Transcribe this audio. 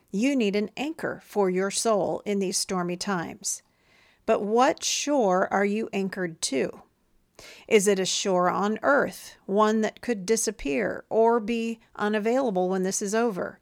you need an anchor for your soul in these stormy times. But what shore are you anchored to? Is it a shore on earth, one that could disappear or be unavailable when this is over?